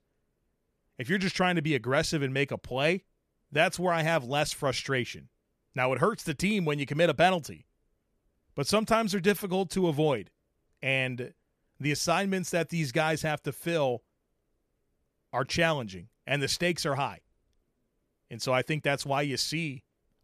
If you're just trying to be aggressive and make a play, that's where I have less frustration. Now, it hurts the team when you commit a penalty, but sometimes they're difficult to avoid. And the assignments that these guys have to fill are challenging, and the stakes are high. And so I think that's why you see